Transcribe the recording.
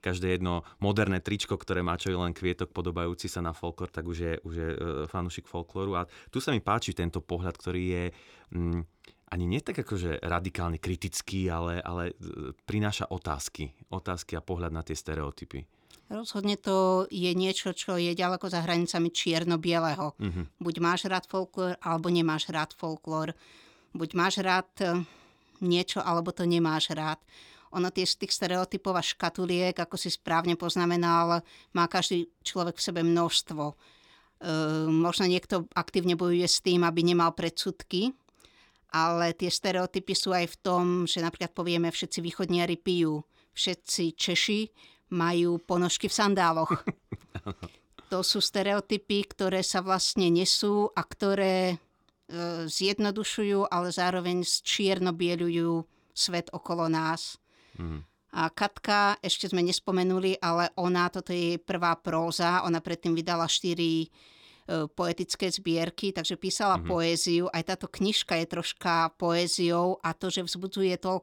každé jedno moderné tričko, ktoré má čo je len kvietok podobajúci sa na folklór, tak už je, už je fanúšik folklóru. A tu sa mi páči tento pohľad, ktorý je... Mm, ani nie tak akože radikálny, kritický, ale, ale prináša otázky Otázky a pohľad na tie stereotypy. Rozhodne to je niečo, čo je ďaleko za hranicami čierno-bielého. Uh-huh. Buď máš rád folklór, alebo nemáš rád folklór. Buď máš rád niečo, alebo to nemáš rád. Ono z tých stereotypov a škatuliek, ako si správne poznamenal, má každý človek v sebe množstvo. E, možno niekto aktívne bojuje s tým, aby nemal predsudky, ale tie stereotypy sú aj v tom, že napríklad povieme všetci východníari pijú, všetci Češi majú ponožky v sandáloch. To sú stereotypy, ktoré sa vlastne nesú a ktoré e, zjednodušujú, ale zároveň čiernobielujú svet okolo nás. Mm. A Katka, ešte sme nespomenuli, ale ona, toto je jej prvá próza, ona predtým vydala štyri poetické zbierky, takže písala uh-huh. poéziu. Aj táto knižka je troška poéziou a to, že vzbudzuje